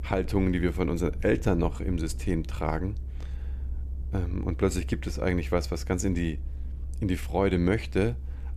Haltungen, die wir von unseren Eltern noch im System tragen. Und plötzlich gibt es eigentlich was, was ganz in die, in die Freude möchte,